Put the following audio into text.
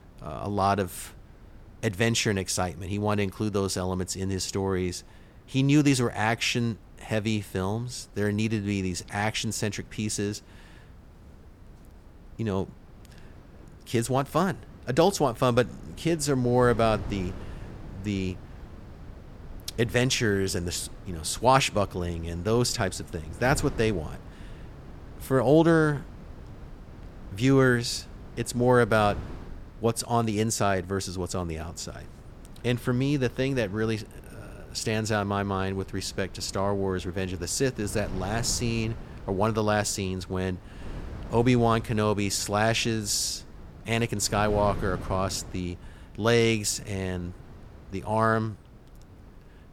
a lot of adventure and excitement. He wanted to include those elements in his stories he knew these were action heavy films there needed to be these action centric pieces you know kids want fun adults want fun but kids are more about the the adventures and the you know swashbuckling and those types of things that's what they want for older viewers it's more about what's on the inside versus what's on the outside and for me the thing that really uh, Stands out in my mind with respect to Star Wars Revenge of the Sith is that last scene, or one of the last scenes, when Obi Wan Kenobi slashes Anakin Skywalker across the legs and the arm,